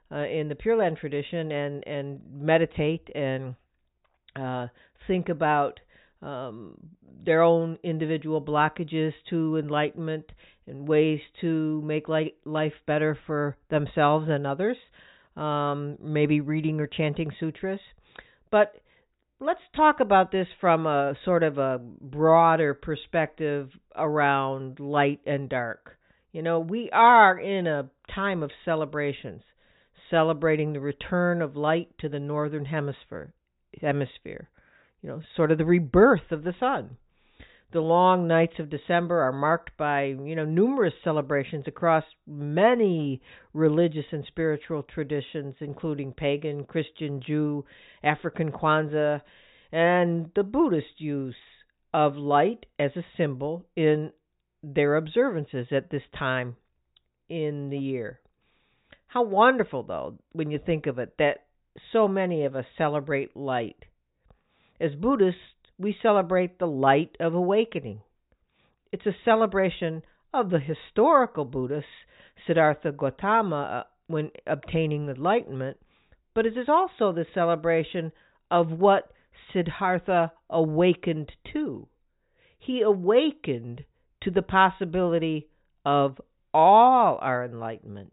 uh, in the Pure Land tradition and, and meditate and uh, think about um, their own individual blockages to enlightenment and ways to make life better for themselves and others um maybe reading or chanting sutras but let's talk about this from a sort of a broader perspective around light and dark you know we are in a time of celebrations celebrating the return of light to the northern hemisphere hemisphere you know sort of the rebirth of the sun the long nights of December are marked by you know, numerous celebrations across many religious and spiritual traditions, including pagan, Christian, Jew, African Kwanzaa, and the Buddhist use of light as a symbol in their observances at this time in the year. How wonderful, though, when you think of it, that so many of us celebrate light. As Buddhists, we celebrate the light of awakening. It's a celebration of the historical Buddhist Siddhartha Gautama when obtaining enlightenment, but it is also the celebration of what Siddhartha awakened to. He awakened to the possibility of all our